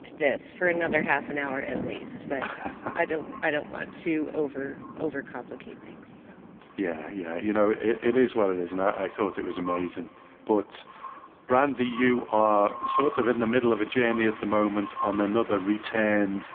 this for another half an hour at least but i don't i don't want to over over complicate things so yeah yeah you know it, it is what it is and I, I thought it was amazing but brandy you are sort of in the middle of a journey at the moment on another returned